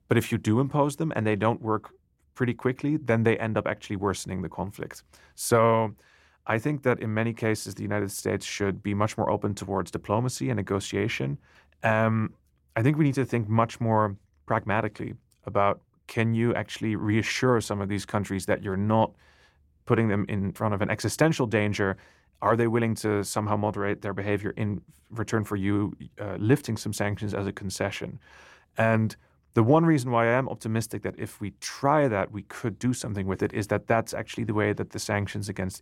But if you do impose them and they don't work, pretty quickly then they end up actually worsening the conflict so i think that in many cases the united states should be much more open towards diplomacy and negotiation um, i think we need to think much more pragmatically about can you actually reassure some of these countries that you're not putting them in front of an existential danger are they willing to somehow moderate their behavior in return for you uh, lifting some sanctions as a concession and the one reason why I am optimistic that if we try that, we could do something with it is that that's actually the way that the sanctions against